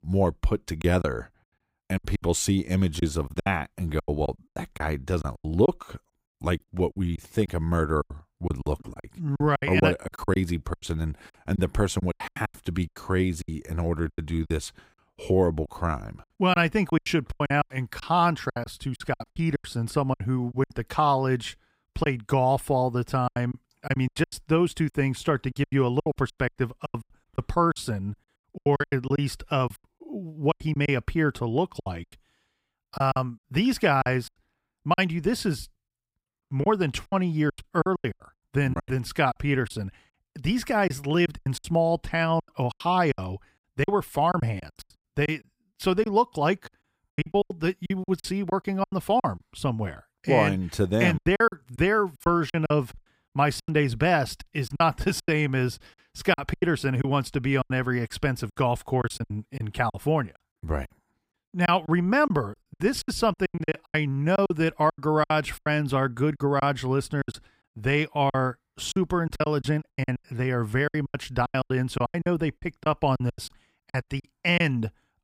more put together. And people see images of that and go, Well, that guy doesn't look like what we think a murderer would look like right or and what I, a crazy person and and the person would have to be crazy in order to do this horrible crime well and i think we should point out in contrast to scott peterson someone who went to college played golf all the time i mean just those two things start to give you a little perspective of the person or at least of what he may appear to look like um these guys mind you this is more than 20 years earlier than right. than Scott Peterson these guys lived in small town ohio they were farmhands they so they look like people that you would see working on the farm somewhere Line and to them and their their version of my sunday's best is not the same as scott peterson who wants to be on every expensive golf course in in california right now remember this is something that I know that our Garage friends are good Garage listeners they are super intelligent and they are very much dialed in so I know they picked up on this at the end